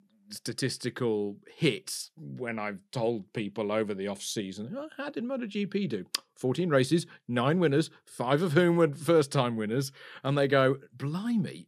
statistical hits when i've told people over the off-season oh, how did motor gp do 14 races nine winners five of whom were first-time winners and they go blimey